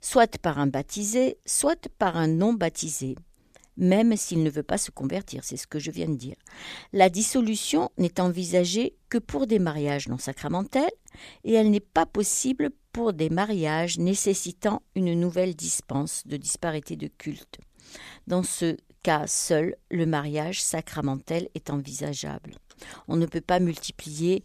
soit par un baptisé, soit par un non baptisé, même s'il ne veut pas se convertir, c'est ce que je viens de dire. La dissolution n'est envisagée que pour des mariages non sacramentels et elle n'est pas possible pour des mariages nécessitant une nouvelle dispense de disparité de culte. Dans ce cas seul, le mariage sacramentel est envisageable. On ne peut pas multiplier...